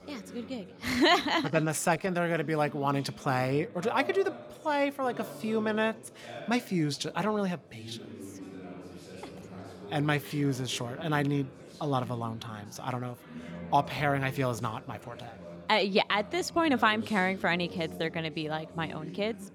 yeah it's a good gig but then the second they're going to be like wanting to play or just, i could do the play for like a few minutes my fuse just i don't really have patience And my fuse is short and I need a lot of alone time. So I don't know if all pairing, I feel, is not my forte. Uh, yeah. At this point, if I'm caring for any kids, they're going to be like my own kids.